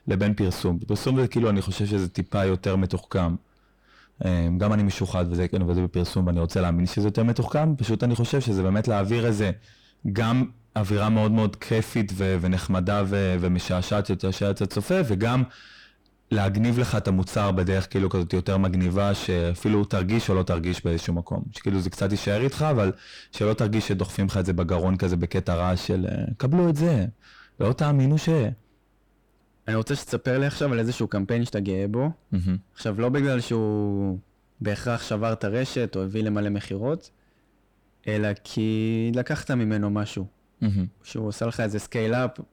לבין פרסום. פרסום זה כאילו, אני חושב שזה טיפה יותר מתוחכם. Um, גם אני משוחד וזה, וזה בפרסום, ואני רוצה להאמין שזה יותר מתוחכם, פשוט אני חושב שזה באמת להעביר איזה. גם אווירה מאוד מאוד כיפית ו- ונחמדה ו- ומשעשעת שאתה צופה, וגם להגניב לך את המוצר בדרך כאילו כזאת יותר מגניבה, שאפילו תרגיש או לא תרגיש באיזשהו מקום. שכאילו זה קצת יישאר איתך, אבל שלא תרגיש שדוחפים לך את זה בגרון כזה בקטע רע של קבלו את זה, לא תאמינו ש... אני רוצה שתספר לי עכשיו על איזשהו קמפיין שאתה גאה בו. Mm-hmm. עכשיו, לא בגלל שהוא בהכרח שבר את הרשת או הביא למלא מכירות, אלא כי לקחת ממנו משהו, שהוא עושה לך איזה סקייל-אפ,